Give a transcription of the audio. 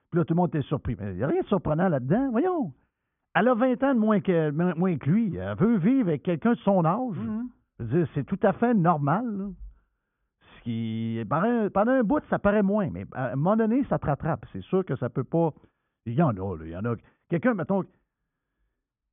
là, tout le monde était surpris. Mais il n'y a rien de surprenant là-dedans. Voyons. Elle a 20 ans de moins que, moins que lui. Elle veut vivre avec quelqu'un de son âge. Mm-hmm. Je veux dire, c'est tout à fait normal. Là. Ce qui... Pendant un bout, ça paraît moins, mais à un moment donné, ça te rattrape. C'est sûr que ça peut pas. Il y en a, là. Il y en a. Quelqu'un, mettons,